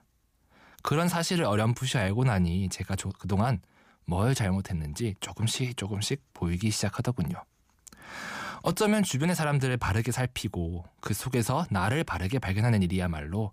그런 사실을 어렴풋이 알고 나니 제가 그동안 뭘 잘못했는지 조금씩 조금씩 보이기 시작하더군요. 어쩌면 주변의 사람들을 바르게 살피고 그 속에서 나를 바르게 발견하는 일이야말로